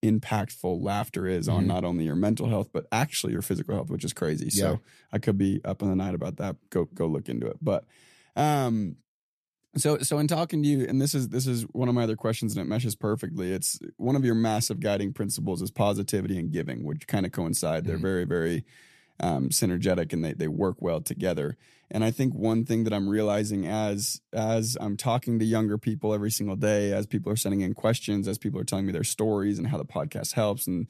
impactful laughter is on mm-hmm. not only your mental health but actually your physical health which is crazy so yeah. i could be up in the night about that go go look into it but um so so in talking to you and this is this is one of my other questions and it meshes perfectly it's one of your massive guiding principles is positivity and giving which kind of coincide mm-hmm. they're very very um, synergetic and they, they work well together. And I think one thing that I'm realizing as, as I'm talking to younger people every single day, as people are sending in questions, as people are telling me their stories and how the podcast helps and